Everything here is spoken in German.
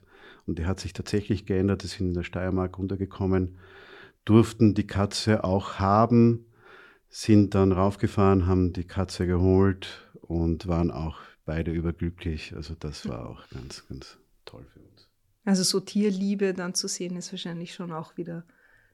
Und die hat sich tatsächlich geändert. Sie sind in der Steiermark untergekommen. durften die Katze auch haben, sind dann raufgefahren, haben die Katze geholt und waren auch überglücklich, also das war auch ganz, ganz toll für uns. Also so Tierliebe dann zu sehen, ist wahrscheinlich schon auch wieder